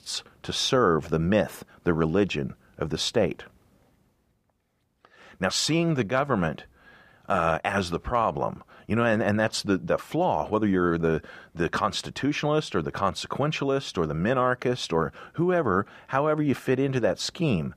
to serve the myth, the religion of the state. Now, seeing the government. Uh, as the problem. You know, and, and that's the, the flaw, whether you're the, the constitutionalist or the consequentialist or the minarchist or whoever, however you fit into that scheme,